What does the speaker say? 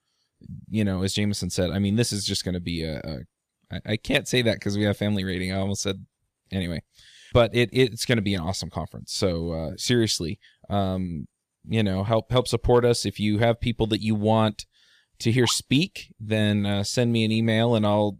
you know as jameson said i mean this is just going to be a, a I, I can't say that cause we have family rating. I almost said anyway, but it, it's going to be an awesome conference. So, uh, seriously, um, you know, help, help support us. If you have people that you want to hear speak, then, uh, send me an email and I'll,